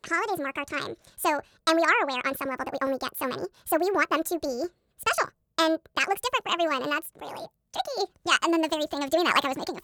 holidays mark our time. So, and we are aware on some level that we only get so many. So, we want them to be special. And that looks different for everyone. And that's really tricky. Yeah. And then the very thing of doing that, like, I was making a